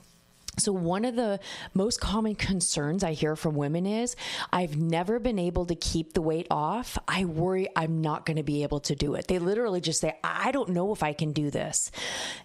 So, one of the most common concerns I hear from women is I've never been able to keep the weight off. I worry I'm not going to be able to do it. They literally just say, I don't know if I can do this.